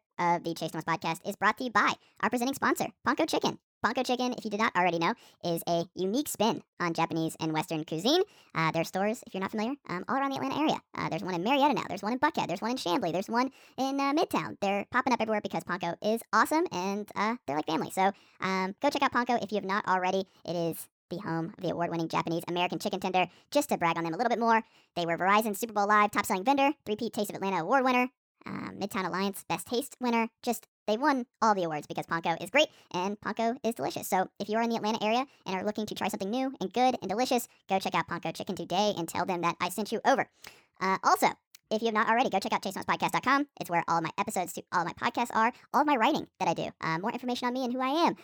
of the Chase Thomas Podcast is brought to you by our presenting sponsor, Ponko Chicken. Ponko Chicken, if you did not already know, is a unique spin on Japanese and Western cuisine. Uh, there are stores, if you're not familiar, um, all around the Atlanta area. Uh, there's one in Marietta now. There's one in Buckhead. There's one in Shambly. There's one in uh, Midtown. They're popping up everywhere because Ponko is awesome and uh, they're like family. So um, go check out Ponko if you have not already. It is the home of the award winning Japanese American chicken tender. Just to brag on them a little bit more, they were Verizon Super Bowl Live top selling vendor, three peat Taste of Atlanta award winner, uh, Midtown Alliance best taste winner. Just they won all the awards because Ponko is great and Ponko is delicious. So, if you are in the Atlanta area and are looking to try something new and good and delicious, go check out Ponko Chicken today and tell them that I sent you over. Uh, also, if you have not already, go check out chasenotspodcast.com. It's where all of my episodes to all of my podcasts are, all of my writing that i do um, more information on me and who i am